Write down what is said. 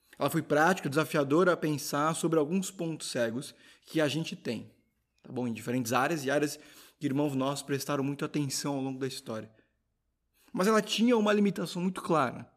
Ela foi prática, desafiadora a pensar sobre alguns pontos cegos que a gente tem. Bom, em diferentes áreas, e áreas que irmãos nossos prestaram muita atenção ao longo da história. Mas ela tinha uma limitação muito clara.